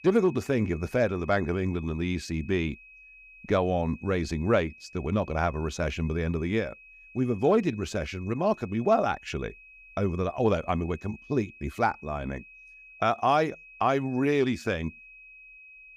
Difficult to think if the Fed and the Bank of England and the ECB go on raising rates that we're not going to have a recession by the end of the year. We've avoided recession remarkably well, actually, over the. Although I mean we're completely flatlining. Uh, I I really think,